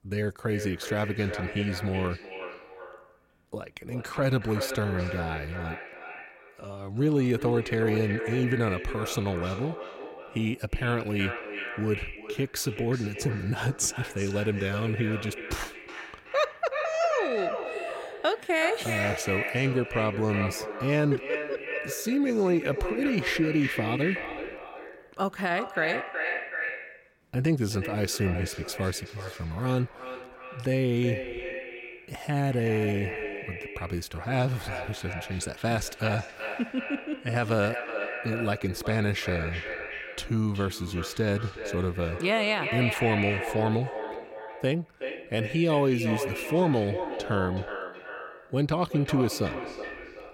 they're crazy, extravagant, and he's more like an incredibly stern guy, like uh, really authoritarian, even on a personal level. He apparently. Would kick subordinates in the nuts if they let him down. He would just. okay. Uh, so, anger problems and seemingly a pretty shitty father. Okay, great. I think this is, I assume he speaks Farsi because he's from Iran. They had a, or they probably still have, language doesn't change that fast, uh, they have a, like in Spanish, uh Two versus usted, sort of a yeah, yeah informal formal thing, and he always used the formal term when talking to his son.